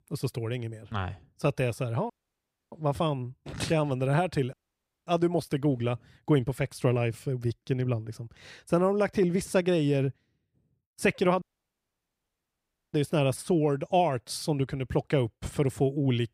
Och så står det inget mer. Nej. Så att det är så här, ha, vad fan ska jag använda det här till? Ja, du måste googla, gå in på fextralife vilken ibland. Liksom. Sen har de lagt till vissa grejer. och hade ju såna här sword arts som du kunde plocka upp för att få